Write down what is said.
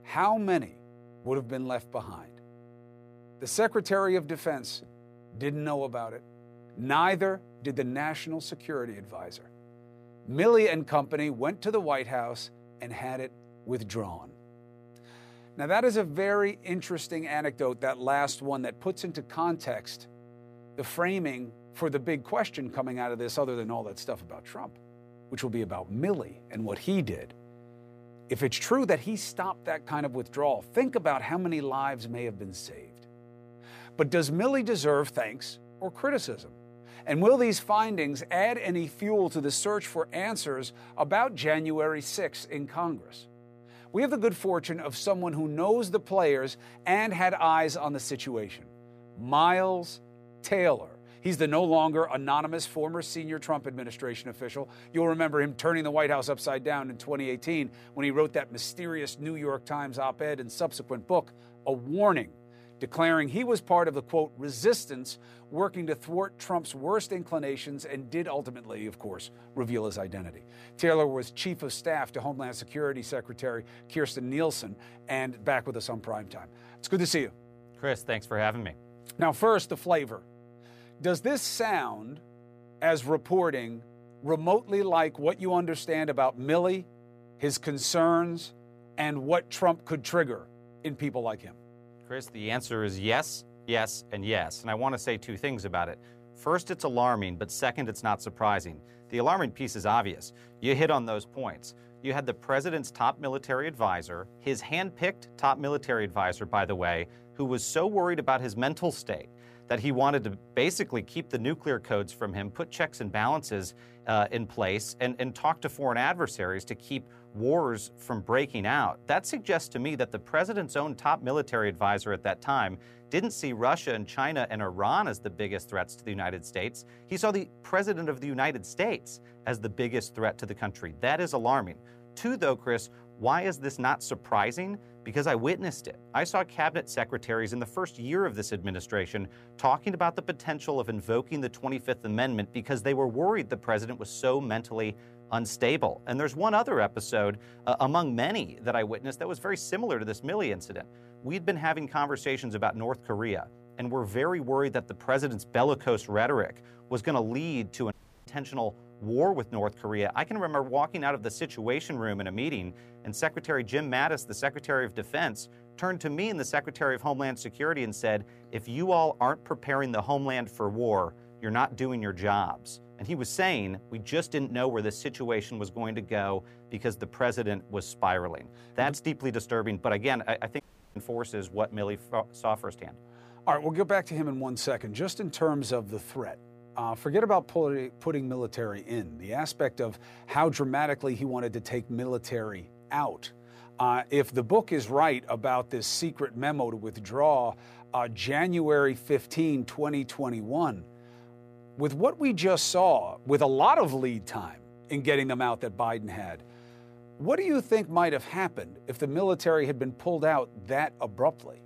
how many would have been left behind? The Secretary of Defense didn't know about it. Neither did the National Security Advisor. Milley and Company went to the White House and had it withdrawn. Now, that is a very interesting anecdote, that last one that puts into context the framing for the big question coming out of this, other than all that stuff about Trump. Which will be about Millie and what he did. If it's true that he stopped that kind of withdrawal, think about how many lives may have been saved. But does Millie deserve thanks or criticism? And will these findings add any fuel to the search for answers about January 6th in Congress? We have the good fortune of someone who knows the players and had eyes on the situation Miles Taylor. He's the no longer anonymous former senior Trump administration official. You'll remember him turning the White House upside down in 2018 when he wrote that mysterious New York Times op ed and subsequent book, A Warning, declaring he was part of the quote, resistance working to thwart Trump's worst inclinations and did ultimately, of course, reveal his identity. Taylor was chief of staff to Homeland Security Secretary Kirsten Nielsen and back with us on primetime. It's good to see you. Chris, thanks for having me. Now, first, the flavor. Does this sound as reporting remotely like what you understand about Milly his concerns and what Trump could trigger in people like him? Chris, the answer is yes, yes and yes, and I want to say two things about it. First it's alarming, but second it's not surprising. The alarming piece is obvious. You hit on those points. You had the president's top military advisor, his hand-picked top military advisor by the way, who was so worried about his mental state that he wanted to basically keep the nuclear codes from him, put checks and balances uh, in place, and, and talk to foreign adversaries to keep wars from breaking out. That suggests to me that the president's own top military advisor at that time didn't see Russia and China and Iran as the biggest threats to the United States. He saw the president of the United States as the biggest threat to the country. That is alarming. Two, though, Chris, why is this not surprising? Because I witnessed it. I saw cabinet secretaries in the first year of this administration talking about the potential of invoking the 25th Amendment because they were worried the president was so mentally unstable. And there's one other episode uh, among many that I witnessed that was very similar to this Milley incident. We'd been having conversations about North Korea and were very worried that the president's bellicose rhetoric was going to lead to an unintentional. War with North Korea. I can remember walking out of the Situation Room in a meeting, and Secretary Jim Mattis, the Secretary of Defense, turned to me and the Secretary of Homeland Security and said, If you all aren't preparing the homeland for war, you're not doing your jobs. And he was saying, We just didn't know where the situation was going to go because the president was spiraling. That's mm-hmm. deeply disturbing. But again, I, I think reinforces what Millie f- saw firsthand. All right, we'll get back to him in one second, just in terms of the threat. Uh, forget about putting military in, the aspect of how dramatically he wanted to take military out. Uh, if the book is right about this secret memo to withdraw uh, January 15, 2021, with what we just saw, with a lot of lead time in getting them out that Biden had, what do you think might have happened if the military had been pulled out that abruptly?